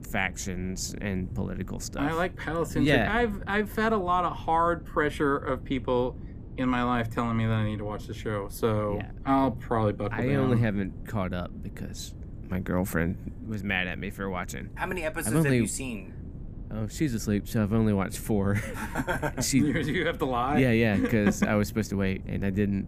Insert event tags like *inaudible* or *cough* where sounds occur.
factions and political stuff I like palatine yeah. I've I've had a lot of hard pressure of people in my life telling me that I need to watch the show so yeah. I'll probably buckle I down. I only haven't caught up because my girlfriend was mad at me for watching how many episodes only... have you seen Oh, she's asleep. So I've only watched four. *laughs* you have to lie. Yeah, yeah, because I was supposed to wait and I didn't.